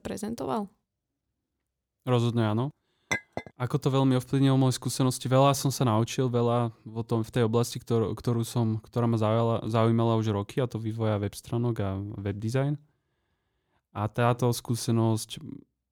prezentoval? Rozhodne áno. Ako to veľmi ovplyvnilo moje skúsenosti, veľa som sa naučil, veľa v tej oblasti, ktor- ktorú som, ktorá ma zaujímala už roky, a to vývoja web stránok a web design. A táto skúsenosť